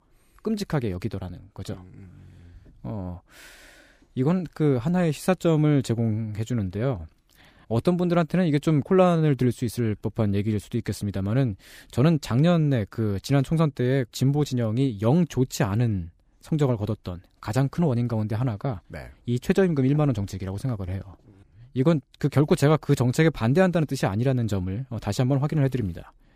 끔찍하게 여기더라는 거죠. 음. 어 이건 그 하나의 시사점을 제공해 주는데요. 어떤 분들한테는 이게 좀 콜란을 드릴 수 있을 법한 얘기일 수도 있겠습니다만은 저는 작년에 그 지난 총선 때 진보진영이 영 좋지 않은 성적을 거뒀던 가장 큰 원인 가운데 하나가 이 최저임금 1만 원 정책이라고 생각을 해요. 이건 그 결국 제가 그 정책에 반대한다는 뜻이 아니라는 점을 다시 한번 확인을 해드립니다.